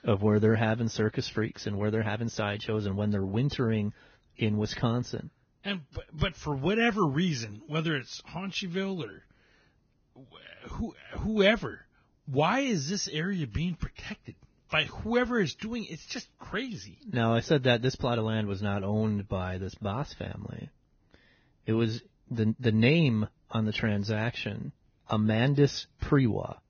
of where they're having circus freaks and where they're having sideshows and when they're wintering in Wisconsin. And but, but for whatever reason, whether it's Haunchyville or wh- who, whoever, why is this area being protected by whoever is doing it? It's just crazy. Now, I said that this plot of land was not owned by this Boss family. It was the, the name on the transaction Amandus Priwa.